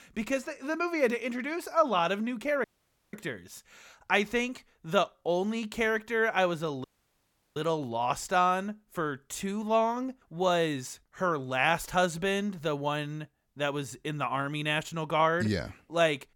because the, the movie had to introduce a lot of new characters. I think the only character I was a little lost on for too long was her last husband, the one that was in the Army National Guard. Yeah. Like